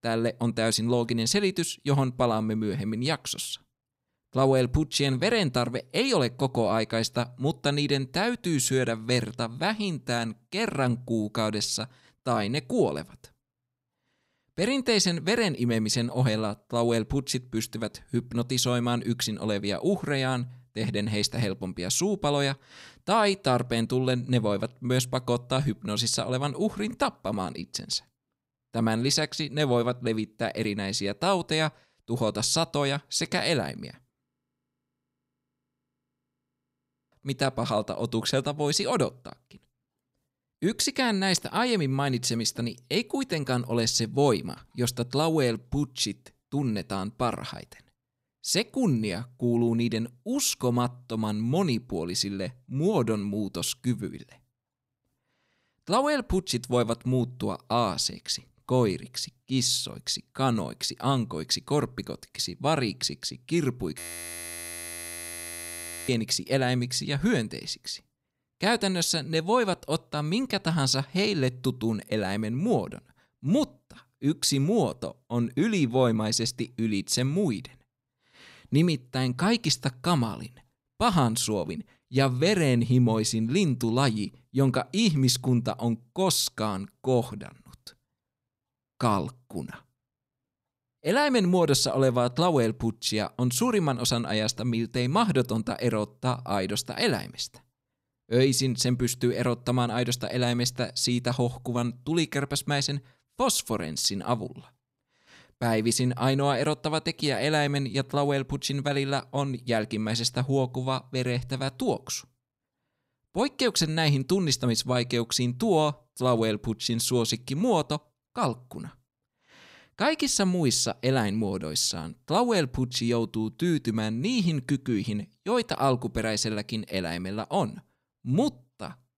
Tälle on täysin looginen selitys, johon palaamme myöhemmin jaksossa. Lauel Putsien veren tarve ei ole koko aikaista, mutta niiden täytyy syödä verta vähintään kerran kuukaudessa tai ne kuolevat. Perinteisen verenimemisen ohella Lauel pystyvät hypnotisoimaan yksin olevia uhrejaan, tehden heistä helpompia suupaloja, tai tarpeen tullen ne voivat myös pakottaa hypnoosissa olevan uhrin tappamaan itsensä. Tämän lisäksi ne voivat levittää erinäisiä tauteja, tuhota satoja sekä eläimiä. mitä pahalta otukselta voisi odottaakin. Yksikään näistä aiemmin mainitsemistani ei kuitenkaan ole se voima, josta Tlauel putsit tunnetaan parhaiten. Se kunnia kuuluu niiden uskomattoman monipuolisille muodonmuutoskyvyille. Tlauel Butchit voivat muuttua aaseksi koiriksi, kissoiksi, kanoiksi, ankoiksi, korppikotiksi, variksiksi, kirpuiksi, pieniksi eläimiksi ja hyönteisiksi. Käytännössä ne voivat ottaa minkä tahansa heille tutun eläimen muodon, mutta yksi muoto on ylivoimaisesti ylitse muiden. Nimittäin kaikista kamalin, pahansuovin ja verenhimoisin lintulaji, jonka ihmiskunta on koskaan kohdannut kalkkuna. Eläimen muodossa olevaa Tlauelputsia on suurimman osan ajasta miltei mahdotonta erottaa aidosta eläimestä. Öisin sen pystyy erottamaan aidosta eläimestä siitä hohkuvan tulikärpäsmäisen fosforenssin avulla. Päivisin ainoa erottava tekijä eläimen ja Tlauelputsin välillä on jälkimmäisestä huokuva verehtävä tuoksu. Poikkeuksen näihin tunnistamisvaikeuksiin tuo suosikki muoto. Kalkkuna. Kaikissa muissa eläinmuodoissaan Tlauelpuchi joutuu tyytymään niihin kykyihin, joita alkuperäiselläkin eläimellä on. Mutta